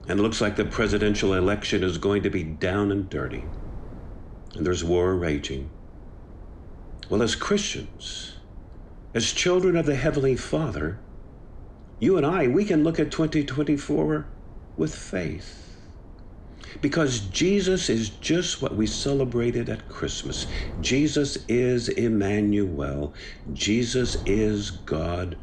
and it looks like the presidential election is going to be down and dirty, and there's war raging. Well, as Christians, as children of the Heavenly Father, you and I, we can look at 2024 with faith. Because Jesus is just what we celebrated at Christmas. Jesus is Emmanuel. Jesus is God